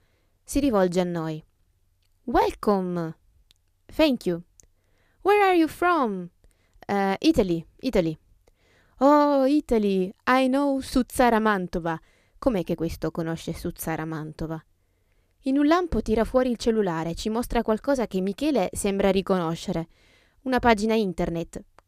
si rivolge a noi. Welcome! Thank you. Where are you from? Uh, Italy, Italy. Oh, Italy! I know Suzzara Mantova. Com'è che questo conosce Suzzara Mantova? In un lampo tira fuori il cellulare ci mostra qualcosa che Michele sembra riconoscere. Una pagina internet,